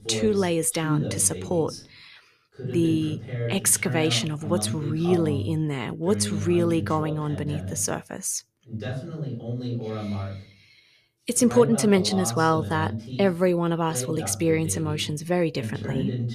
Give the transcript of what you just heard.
two layers down to support the Excavation of what's really in there, what's really going on beneath the surface. It's important to mention as well that every one of us will experience emotions very differently.